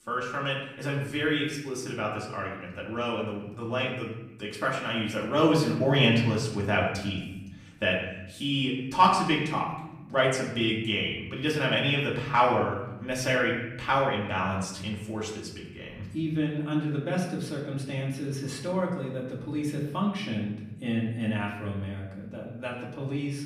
from it is i'm very explicit about this argument that roe and the, the, the expression i use that roe is an orientalist without teeth that he talks a big talk writes a big game but he doesn't have any of the power necessary power imbalance to enforce this big game even under the best of circumstances historically that the police have functioned in, in afro-america that, that the police